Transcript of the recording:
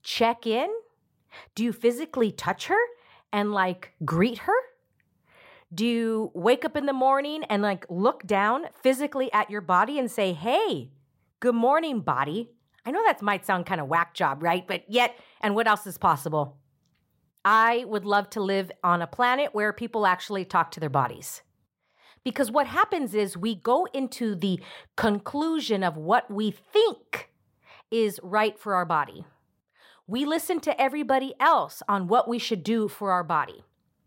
check in? Do you physically touch her and like greet her? Do you wake up in the morning and like look down physically at your body and say, hey, good morning, body? I know that might sound kind of whack job, right? But yet, and what else is possible? I would love to live on a planet where people actually talk to their bodies. Because what happens is we go into the conclusion of what we think is right for our body. We listen to everybody else on what we should do for our body.